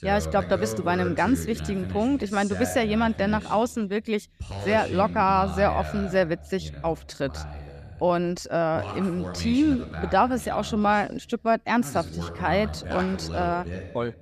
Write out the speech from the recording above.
Ja, ich glaube, da bist du bei einem ganz wichtigen Punkt. Ich meine, du bist ja jemand, der nach außen wirklich sehr locker, sehr offen, sehr witzig auftritt. Und äh, im Team bedarf es ja auch schon mal ein Stück weit Ernsthaftigkeit und. Äh, Voll.